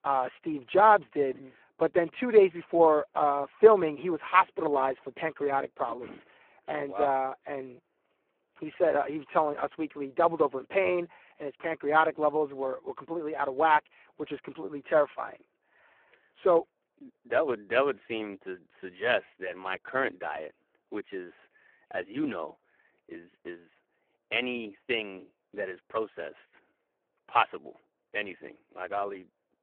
uh, Steve Jobs did. Mm-hmm. But then two days before uh, filming, he was hospitalized for pancreatic problems. And oh, wow. uh, and he said uh, he was telling Us Weekly he doubled over in pain and his pancreatic levels were, were completely out of whack, which is completely terrifying. So that would that would seem to suggest that my current diet, which is, as you know, is is anything that is processed possible. Anything like eat.